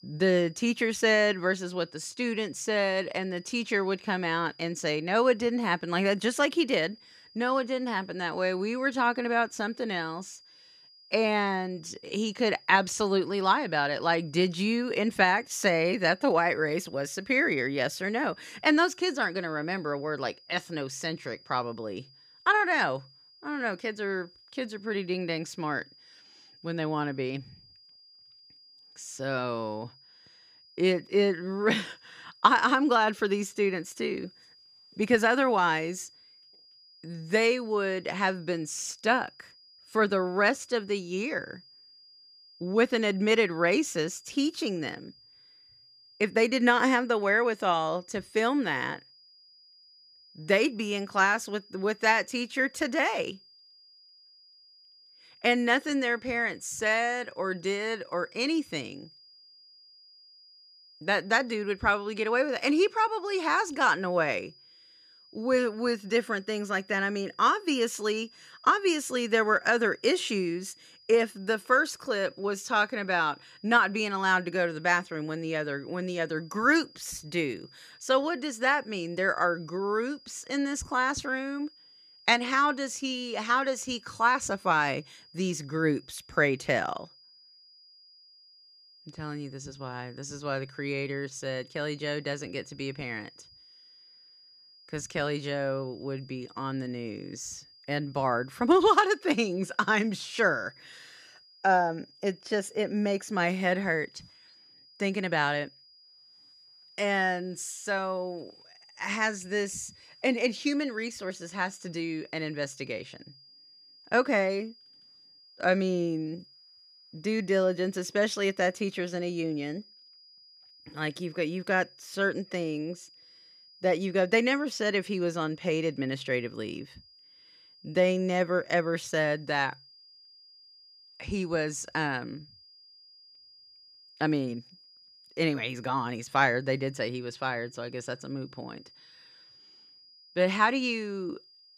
the teacher said versus what the student said and the teacher would come out and say no it didn't happen like that just like he did no it didn't happen that way we were talking about something else and he could absolutely lie about it like did you in fact say that the white race was superior yes or no and those kids aren't going to remember a word like ethnocentric probably i don't know i don't know kids are kids are pretty ding-dang smart when they want to be so it, it, I, I'm glad for these students too, because otherwise they would have been stuck for the rest of the year with an admitted racist teaching them. If they did not have the wherewithal to film that, they'd be in class with, with that teacher today and nothing their parents said or did or anything that that dude would probably get away with it and he probably has gotten away with with different things like that i mean obviously obviously there were other issues if the first clip was talking about not being allowed to go to the bathroom when the other when the other groups do so what does that mean there are groups in this classroom and how does he how does he classify these groups? Pray tell. I'm telling you, this is why this is why the creator said Kelly Joe doesn't get to be a parent because Kelly Joe would be on the news and barred from a lot of things. I'm sure. Um, it just it makes my head hurt thinking about it, and so has this and, and human resources has to do an investigation okay i mean due diligence especially if that teacher's in a union like you've got you've got certain things that you've got they never said if he was on paid administrative leave they never ever said that he was um i mean anyway he's gone he's fired they did say he was fired so i guess that's a moot point but